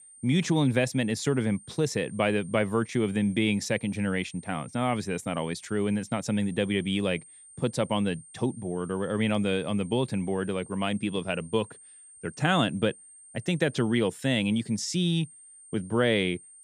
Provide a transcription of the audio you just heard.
mutual investment is sort of implicit by the by virtue of them being second generation talents. Now, obviously, that's not always true, and that's not something that WWE like puts up on the tote board or I mean on the on the bulletin board to like remind people of how to book their talent but I think that's a real thing and you can see with Bray